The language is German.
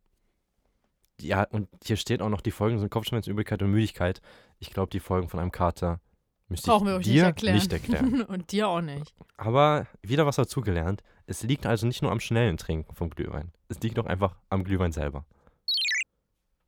Ja und hier stehen auch noch die Folgen von so Kopfschmerzen, Übelkeit und Müdigkeit. Ich glaube die Folgen von einem Kater müsste ich dir nicht erklären, nicht erklären. und dir auch nicht. Aber wieder was dazugelernt. Es liegt also nicht nur am schnellen Trinken vom Glühwein. Es liegt doch einfach am Glühwein selber.